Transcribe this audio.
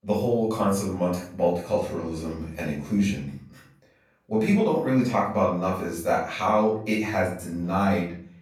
the whole concept of multi- multiculturalism and inclusion what people don't really talk about enough is that how it has denied